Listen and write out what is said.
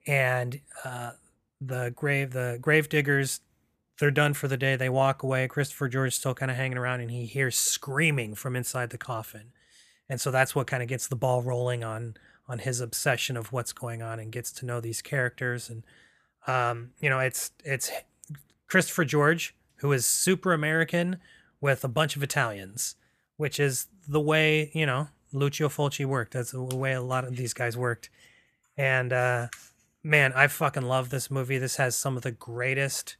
and uh, the grave the grave diggers they're done for the day they walk away christopher george is still kind of hanging around and he hears screaming from inside the coffin And so that's what kind of gets the ball rolling on on his obsession of what's going on and gets to know these characters and um, you know it's it's Christopher George who is super American with a bunch of Italians, which is the way you know Lucio Fulci worked. That's the way a lot of these guys worked. And uh, man, I fucking love this movie. This has some of the greatest